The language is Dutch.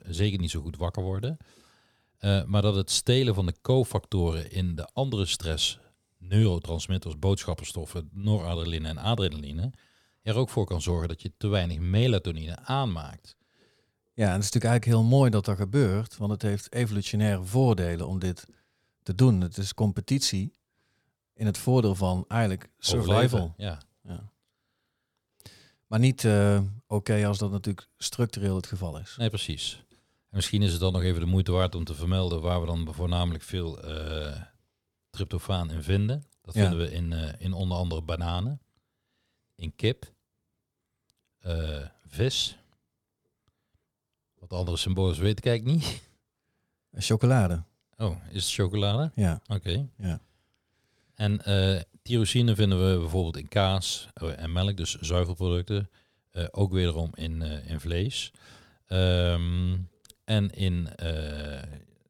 zeker niet zo goed wakker worden. Uh, maar dat het stelen van de cofactoren. in de andere stress. neurotransmitters, boodschappenstoffen, noradrenaline en adrenaline. er ook voor kan zorgen dat je te weinig melatonine aanmaakt. Ja, en het is natuurlijk eigenlijk heel mooi dat dat gebeurt, want het heeft evolutionaire voordelen om dit te doen. Het is competitie in het voordeel van eigenlijk survival. Ja. ja. Maar niet uh, oké okay als dat natuurlijk structureel het geval is. Nee, precies. En misschien is het dan nog even de moeite waard om te vermelden waar we dan voornamelijk veel uh, tryptofaan in vinden. Dat ja. vinden we in, in onder andere bananen, in kip, uh, vis. Wat andere symbolen weet ik niet. Chocolade. Oh, is het chocolade? Ja. Oké. Okay. Ja. En uh, tyrosine vinden we bijvoorbeeld in kaas en melk, dus zuivelproducten. Uh, ook wederom in, uh, in vlees. Um, en in